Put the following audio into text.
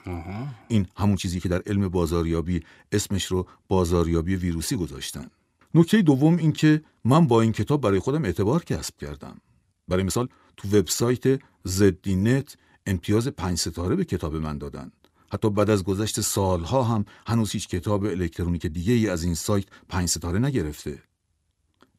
این همون چیزی که در علم بازاریابی اسمش رو بازاریابی ویروسی گذاشتن. نکته دوم اینکه من با این کتاب برای خودم اعتبار کسب کردم. برای مثال تو وبسایت زدینت امتیاز پنج ستاره به کتاب من دادن. حتی بعد از گذشت سالها هم هنوز هیچ کتاب که دیگه ای از این سایت پنج ستاره نگرفته